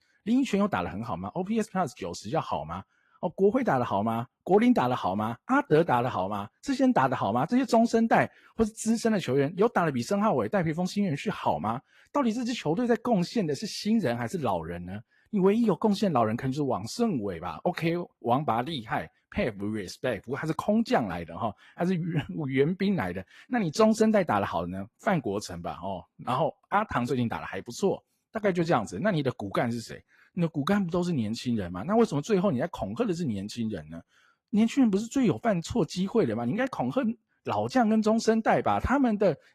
？林荫泉又打得很好吗？OPS plus 九十叫好吗？哦，国会打得好吗？国林打得好吗？阿德打得好吗？这些人打得好吗？这些中生代或是资深的球员有打得比申浩伟、戴培峰、新元旭好吗？到底这支球队在贡献的是新人还是老人呢？你唯一有贡献老人肯定就是王胜伟吧？OK，王拔厉害，佩服，respect。不过他是空降来的哈，他是援援兵来的。那你中生代打的好的呢？范国成吧，哦，然后阿唐最近打的还不错，大概就这样子。那你的骨干是谁？你的骨干不都是年轻人吗？那为什么最后你在恐吓的是年轻人呢？年轻人不是最有犯错机会的吗？你应该恐吓。老将跟中生代吧，他们的